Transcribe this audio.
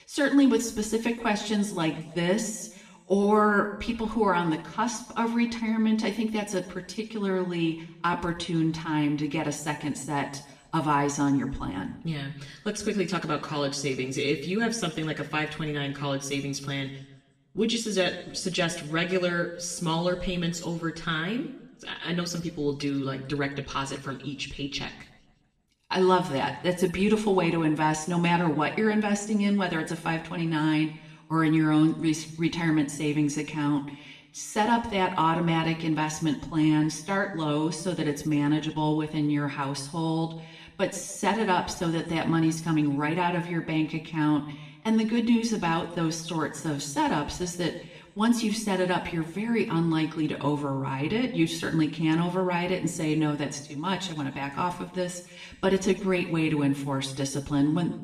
certainly with specific questions like this. Or people who are on the cusp of retirement, I think that's a particularly opportune time to get a second set of eyes on your plan. Yeah. Let's quickly talk about college savings. If you have something like a 529 college savings plan, would you su- suggest regular, smaller payments over time? I know some people will do like direct deposit from each paycheck. I love that. That's a beautiful way to invest no matter what you're investing in, whether it's a 529. Or in your own retirement savings account. Set up that automatic investment plan. Start low so that it's manageable within your household, but set it up so that that money's coming right out of your bank account. And the good news about those sorts of setups is that once you've set it up, you're very unlikely to override it. You certainly can override it and say, no, that's too much. I want to back off of this. But it's a great way to enforce discipline. One